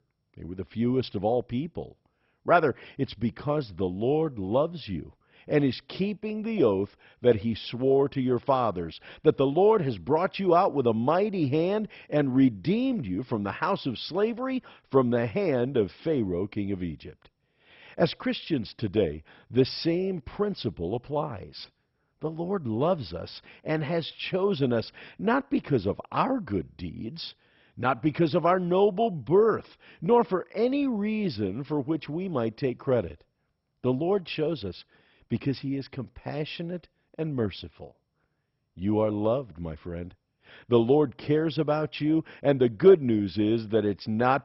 They were the fewest of all people. Rather, it's because the Lord loves you and is keeping the oath that he swore to your fathers, that the Lord has brought you out with a mighty hand and redeemed you from the house of slavery from the hand of Pharaoh, king of Egypt. As Christians today, the same principle applies. The Lord loves us and has chosen us not because of our good deeds. Not because of our noble birth, nor for any reason for which we might take credit. The Lord shows us because He is compassionate and merciful. You are loved, my friend. The Lord cares about you, and the good news is that it's not